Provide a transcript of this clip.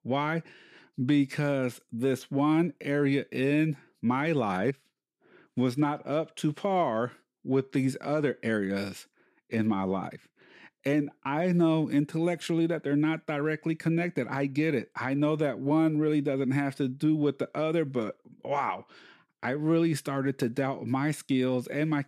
Why? Because this one area in my life was not up to par with these other areas in my life. And I know intellectually that they're not directly connected. I get it. I know that one really doesn't have to do with the other, but wow. I really started to doubt my skills and my